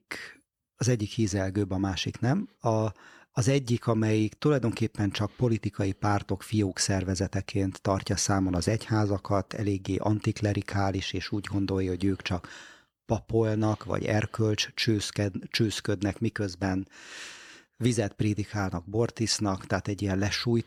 az egyik hízelgőbb, a másik nem. A, az egyik, amelyik tulajdonképpen csak politikai pártok fiók szervezeteként tartja számon az egyházakat, eléggé antiklerikális, és úgy gondolja, hogy ők csak papolnak, vagy erkölcs csőszköd, miközben vizet prédikálnak, bortisznak, tehát egy ilyen